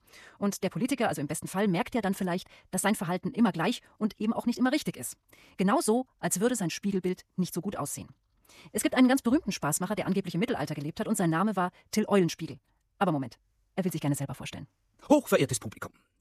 Und der Politiker, also im besten Fall, merkt ja dann vielleicht, dass sein Verhalten immer gleich und eben auch nicht immer richtig ist. Genauso. Als würde sein Spiegelbild nicht so gut aussehen. Es gibt einen ganz berühmten Spaßmacher, der angeblich im Mittelalter gelebt hat, und sein Name war Till Eulenspiegel. Aber Moment, er will sich gerne selber vorstellen. Hochverehrtes Publikum,